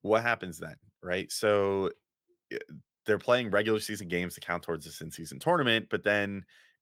What happens then? Right. So they're playing regular season games to count towards the in season tournament. But then